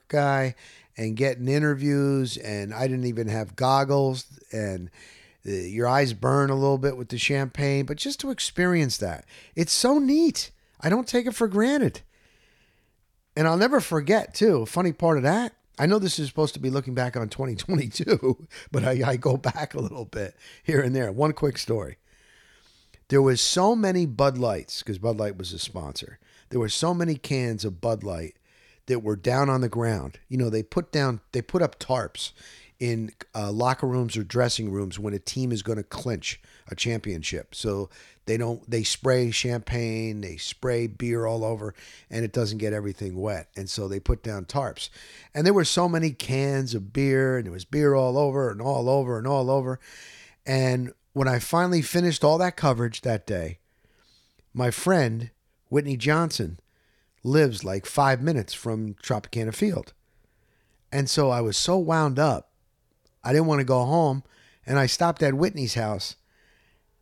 guy and getting interviews. And I didn't even have goggles, and the, your eyes burn a little bit with the champagne. But just to experience that, it's so neat. I don't take it for granted. And I'll never forget, too. A funny part of that i know this is supposed to be looking back on 2022 but I, I go back a little bit here and there one quick story there was so many bud lights because bud light was a sponsor there were so many cans of bud light that were down on the ground you know they put down they put up tarps in uh, locker rooms or dressing rooms when a team is going to clinch a championship so they don't they spray champagne they spray beer all over and it doesn't get everything wet and so they put down tarps and there were so many cans of beer and there was beer all over and all over and all over and when i finally finished all that coverage that day. my friend whitney johnson lives like five minutes from tropicana field and so i was so wound up. I didn't want to go home. And I stopped at Whitney's house.